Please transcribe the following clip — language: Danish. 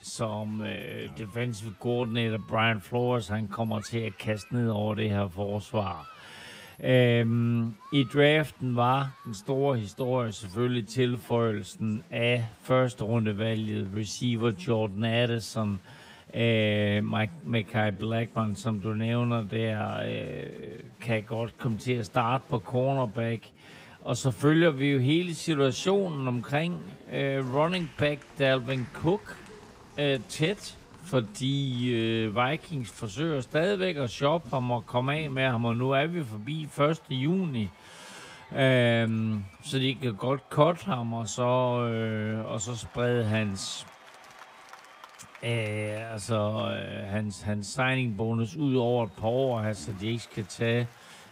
som øh, defensive coordinator Brian Flores, han kommer til at kaste ned over det her forsvar. Øhm, I draften var den store historie selvfølgelig tilføjelsen af første rundevalget receiver Jordan Addison. Øh, Mekhi Mike, Mike Blackman, som du nævner der, øh, kan godt komme til at starte på cornerback. Og så følger vi jo hele situationen omkring øh, running back Dalvin Cook tæt, fordi Vikings forsøger stadigvæk at shoppe ham og komme af med ham, og nu er vi forbi 1. juni. Så de kan godt cutte ham, og så, og så sprede hans, altså, hans, hans signing bonus ud over et par år, så de ikke skal tage